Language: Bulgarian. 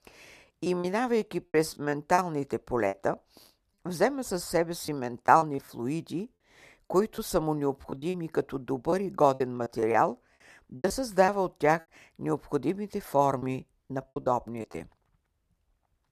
И минавайки през менталните полета, взема със себе си ментални флуиди, които са му необходими като добър и годен материал, да създава от тях необходимите форми на подобните.